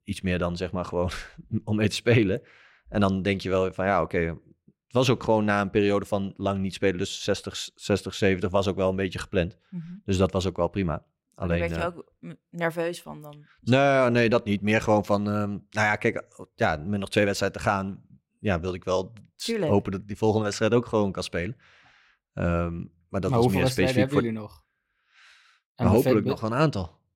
iets meer dan zeg maar gewoon om mee te spelen. En dan denk je wel van ja oké, okay. het was ook gewoon na een periode van lang niet spelen. Dus 60, 60 70 was ook wel een beetje gepland. Mm-hmm. Dus dat was ook wel prima. alleen uh, je er ook nerveus van dan? Nee, nee, dat niet. Meer gewoon van, uh, nou ja kijk, ja, met nog twee wedstrijden te gaan... Ja, wilde ik wel Tuurlijk. hopen dat die volgende wedstrijd ook gewoon kan spelen. Um, maar dat maar was hoeveel wedstrijden hebben voor... jullie nog? En we hopelijk vetbit. nog een aantal.